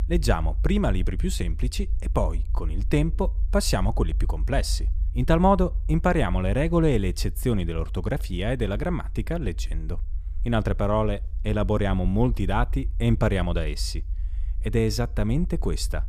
Leggiamo prima libri più semplici e poi, con il tempo, passiamo a quelli più complessi. In tal modo, impariamo le regole e le eccezioni dell'ortografia e della grammatica leggendo. In altre parole, elaboriamo molti dati e impariamo da essi. Ed è esattamente questa